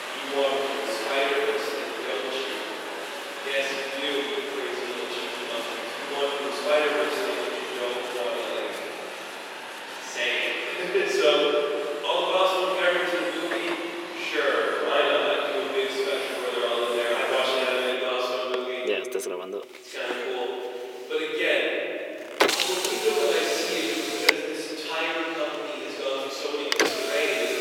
you wanna do a spider-verse thing, don't you? Yes, you do, you crazy little cheeky monkeys. You wanna do a spider-verse thing, but you don't want to like say it. so, all the milestone characters in a movie, sure, why not? Do a big special where they're all in there. I'd watch an animated milestone movie. It's kind of cool. But again. I believe it when I see it, just because this entire company has gone through so many disarray and just